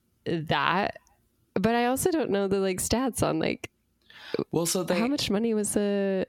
that but i also don't know the like stats on like well so they, how much money was uh,